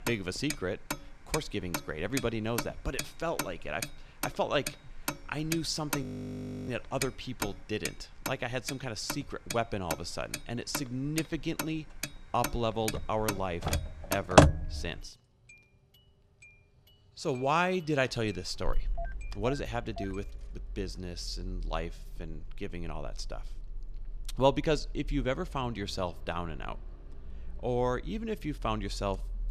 big of a secret. Course giving's great, everybody knows that, but it felt like it. I, I felt like I knew something that other people didn't, like I had some kind of secret weapon all of a sudden. And it significantly up leveled our life ever since. So, why did I tell you this story? What does it have to do with the business and life and giving and all that stuff? Well, because if you've ever found yourself down and out, or even if you found yourself